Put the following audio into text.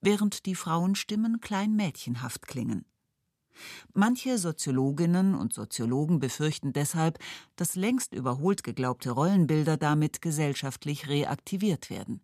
während die Frauenstimmen kleinmädchenhaft klingen. Manche Soziologinnen und Soziologen befürchten deshalb, dass längst überholt geglaubte Rollenbilder damit gesellschaftlich reaktiviert werden.